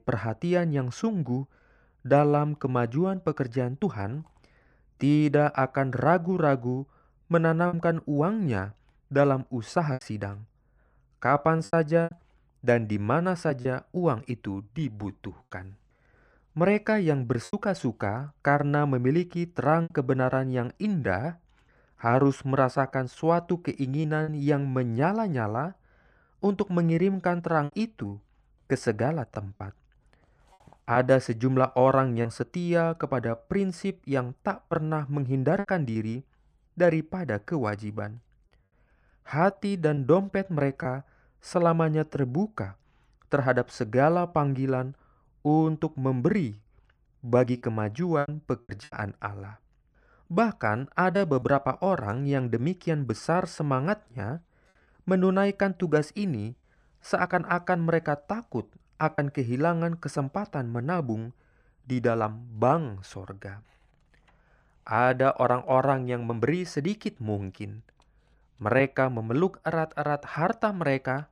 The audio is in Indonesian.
perhatian yang sungguh dalam kemajuan pekerjaan Tuhan tidak akan ragu-ragu menanamkan uangnya dalam usaha sidang. Kapan saja dan di mana saja uang itu dibutuhkan, mereka yang bersuka-suka karena memiliki terang kebenaran yang indah harus merasakan suatu keinginan yang menyala-nyala. Untuk mengirimkan terang itu ke segala tempat, ada sejumlah orang yang setia kepada prinsip yang tak pernah menghindarkan diri daripada kewajiban hati dan dompet mereka selamanya terbuka terhadap segala panggilan untuk memberi bagi kemajuan pekerjaan Allah. Bahkan, ada beberapa orang yang demikian besar semangatnya menunaikan tugas ini seakan-akan mereka takut akan kehilangan kesempatan menabung di dalam bank sorga. Ada orang-orang yang memberi sedikit mungkin. Mereka memeluk erat-erat harta mereka